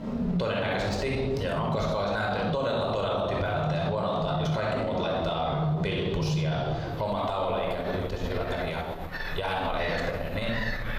todennäköisesti, joo. koska olisi näyttänyt todella, todella typerältä ja huonolta, jos kaikki muut laittaa pillit pussia homman tauolle ikään kuin yhteisen hyvän takia, ja NHL ei olisi tehnyt niin.